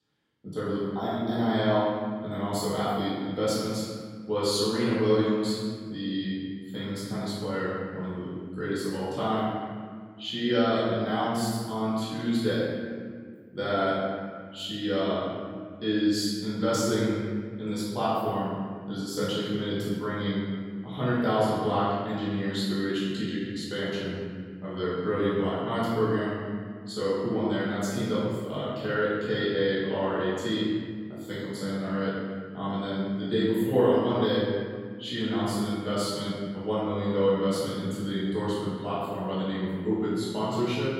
in terms of NIL and then also athlete investments was Serena Williams, the famous tennis player, one of the greatest of all time. She uh, announced on Tuesday that she uh, is investing in this platform. That is essentially committed to bringing 100,000 black engineers through a strategic expansion of their brilliant black minds program. So, cool one there. And that's teamed up with Carrot, uh, K A R A T. I think I'm saying that right. Um, and then the day before on Monday, she announced an investment, a $1 million investment into the endorsement platform by the name of Open Sponsorship.